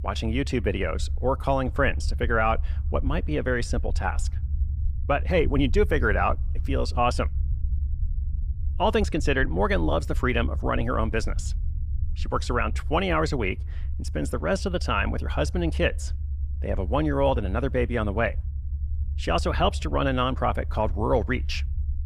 watching YouTube videos, or calling friends to figure out what might be a very simple task. But hey, when you do figure it out, it feels awesome. All things considered, Morgan loves the freedom of running her own business. She works around 20 hours a week and spends the rest of the time with her husband and kids. They have a one year old and another baby on the way. She also helps to run a nonprofit called Rural Reach.